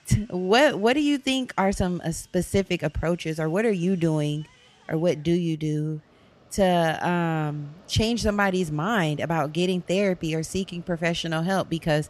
what what do you think are some specific approaches or what are you doing or what do you do to um change somebody's mind about getting therapy or seeking professional help because